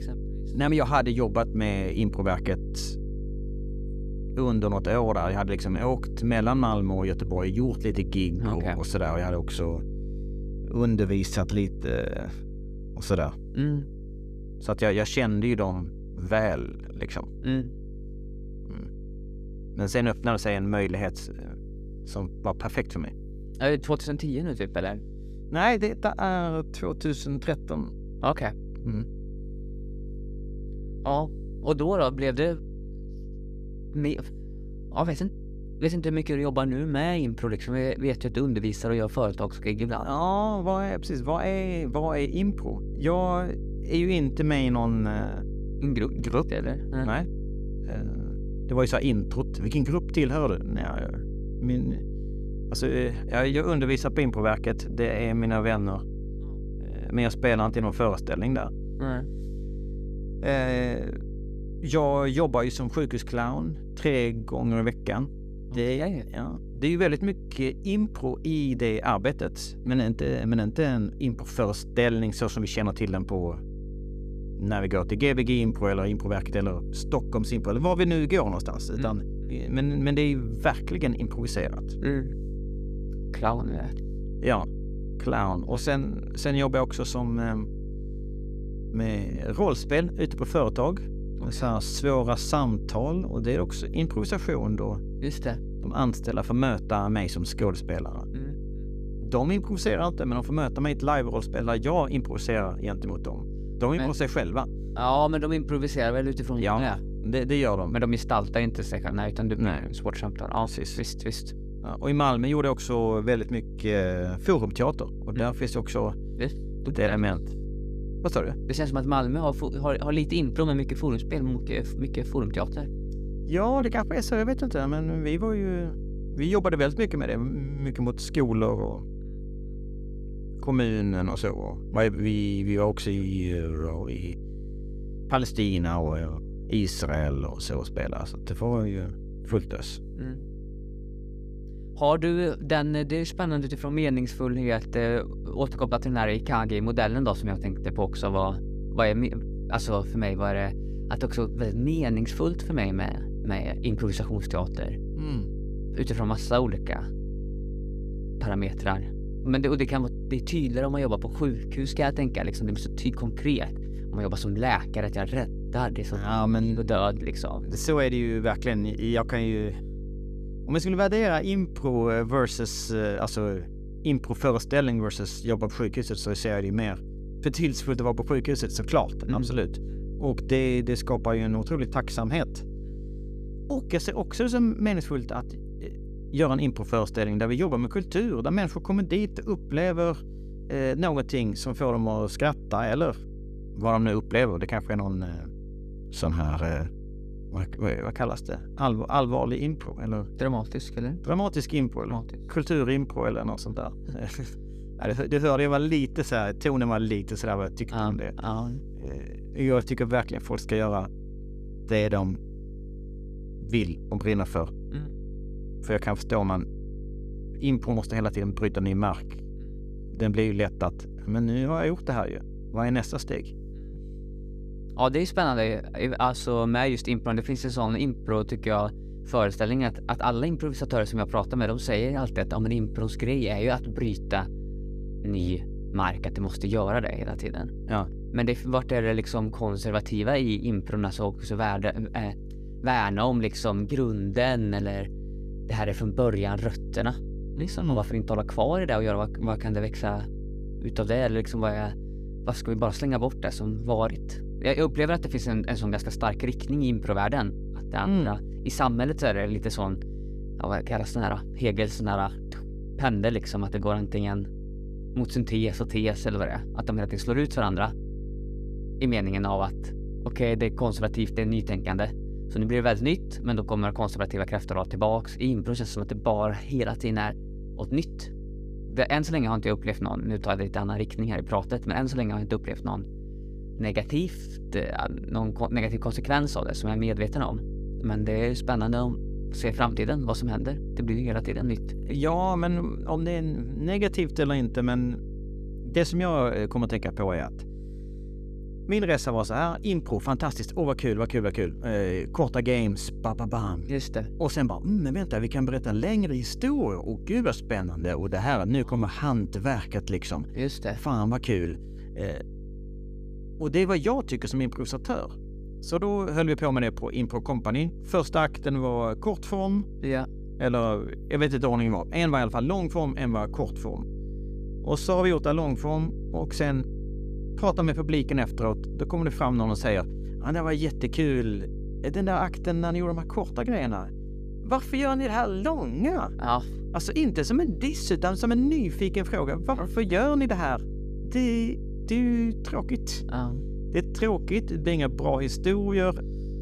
Nej, men jag hade jobbat med improverket under något år där. jag hade liksom åkt mellan Malmö och Göteborg, gjort lite gig okay. och sådär. Jag hade också undervisat lite och sådär. Mm. Så att jag, jag kände ju dem väl liksom. Mm. Mm. Men sen öppnade sig en möjlighet som var perfekt för mig. Är 2010 nu typ, eller? Nej, det, det är 2013. Okej. Okay. Mm. Ja, och då då, blev det... Ja, jag vet inte. Jag vet inte hur mycket du jobbar nu med impro. vi liksom. vet ju att du undervisar och gör företag Ja, vad är, precis, vad är, vad är impro? Jag är ju inte med i någon... Äh, Grup, grupp? grupp eller? Mm. Nej. Det var ju så här introt, vilken grupp tillhör du? när? Min... Alltså, jag undervisar på Improverket, det är mina vänner. Men jag spelar inte i någon föreställning där. Nej. Jag jobbar ju som sjukhusklown tre gånger i veckan. Det är okay. ju. Ja, det är väldigt mycket impro i det arbetet. Men inte, men inte en improföreställning så som vi känner till den på när vi går till Gbg Impro eller Improverket eller Stockholms Impro. Eller var vi nu går någonstans. Mm. Utan, men, men det är ju verkligen improviserat. Mm. Clown ja. ja. clown. Och sen, sen jobbar jag också som, eh, med rollspel ute på företag. Okay. Med så här svåra samtal, och det är också improvisation då. Just det. De anställda får möta mig som skådespelare. Mm. De improviserar inte, men de får möta mig i ett live där jag improviserar gentemot dem. De men... improviserar själva. Ja, men de improviserar väl utifrån? Ja, det, det gör de. Men de gestaltar inte säkert? nej utan du, nej, det är svårt samtal, ja ah, Visst, visst. Och i Malmö gjorde det också väldigt mycket forumteater, och där mm. finns det också... det. Mm. Vad sa du? Det känns som att Malmö har, har, har lite inpro med mycket forumspel, mot mycket, mycket forumteater. Ja, det kanske är så, jag vet inte. Men vi var ju, vi jobbade väldigt mycket med det. Mycket mot skolor och mm. kommunen och så. Vi, vi, vi var också i, i Palestina och Israel och så spelade. Så att det var ju fullt ös. Har du den, det är spännande utifrån meningsfullhet, återkopplat till den här Ikagi-modellen då som jag tänkte på också vad, vad är, alltså för mig var är det, att också väldigt meningsfullt för mig med, med improvisationsteater. Mm. Utifrån massa olika parametrar. Men det, och det kan vara, det är tydligare om man jobbar på sjukhus ska jag tänka liksom det är så tydligt konkret. Om man jobbar som läkare, att jag räddar, det så, och ja, död liksom. Så är det ju verkligen, jag kan ju om vi skulle värdera impro versus, alltså, föreställning versus jobba på sjukhuset så ser jag det ju mer betydelsefullt att vara på sjukhuset såklart, mm. absolut. Och det, det skapar ju en otrolig tacksamhet. Mm. Och jag ser också det som meningsfullt att äh, göra en improföreställning där vi jobbar med kultur, där människor kommer dit och upplever äh, någonting som får dem att skratta eller vad de nu upplever. Det kanske är någon äh, sån här äh, vad kallas det? Allvarlig impro eller? Dramatisk eller? Dramatisk impro eller? Dramatisk. eller något sånt där. det hörde, jag var lite såhär, tonen var lite sådär, vad tyckte om uh, det? Uh. Jag tycker verkligen att folk ska göra det de vill och brinner för. Mm. För jag kan förstå om man, impro måste hela tiden bryta ny mark. Den blir ju lätt att, men nu har jag gjort det här ju. Vad är nästa steg? Ja, det är spännande, alltså med just impro, det finns en sån impro, tycker jag, föreställning att, att alla improvisatörer som jag pratar med, de säger alltid att ja, improns grej är ju att bryta ny mark, att du måste göra det hela tiden. Ja. Men det, vart är det liksom konservativa i improvisationerna, så också värde, äh, värna om liksom grunden eller det här är från början rötterna. Liksom. Mm. Och varför inte hålla kvar i det och göra, vad kan det växa utav det? Eller liksom vad ska vi bara slänga bort det som varit? Jag upplever att det finns en, en sån ganska stark riktning i att det andra mm. I samhället så är det lite sån, vad kallas den här Hegels, sån pendel liksom. Att det går antingen mot syntes och tes eller vad det är. Att de hela tiden slår ut varandra. I meningen av att, okej, okay, det är konservativt, det är nytänkande. Så nu blir det väldigt nytt, men då kommer konservativa krafter och tillbaks I känns Det som att det bara hela tiden är åt nytt. Det, än så länge har jag inte upplevt någon, nu tar jag det lite annan riktning här i pratet, men än så länge har jag inte upplevt någon negativt, någon negativ konsekvens av det, som jag är medveten om. Men det är ju spännande att se i framtiden, vad som händer. Det blir ju hela tiden nytt. Ja, men om det är negativt eller inte, men... Det som jag kommer att tänka på är att... Min resa var så här, impro, fantastiskt. Åh oh, vad kul, vad kul, vad kul. Eh, korta games, bababam. Just det. Och sen bara, men vänta, vi kan berätta en längre historia. och gud vad spännande. Och det här, nu kommer hantverket liksom. Just det. Fan vad kul. Eh, och det är vad jag tycker som improvisatör. Så då höll vi på med det på Impro Company. Första akten var kortform, yeah. eller, jag vet inte hur ordningen var. En var i alla fall långform, en var kortform. Och så har vi gjort den långform och sen pratar med publiken efteråt, då kommer det fram någon och säger Ja, ah, det var jättekul, den där akten när ni gjorde de här korta grejerna. Varför gör ni det här långa? Ja. Alltså inte som en diss, utan som en nyfiken fråga. Varför gör ni det här? Det det är tråkigt. Ja. Det är tråkigt, det är inga bra historier.